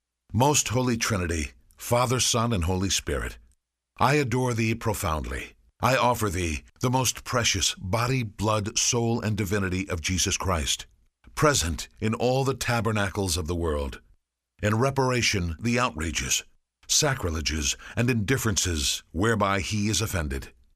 Most Holy Trinity, Father, Son, and Holy Spirit, I adore thee profoundly. I offer thee the most precious body, blood, soul, and divinity of Jesus Christ, present in all the tabernacles of the world, in reparation the outrages, sacrileges, and indifferences whereby he is offended.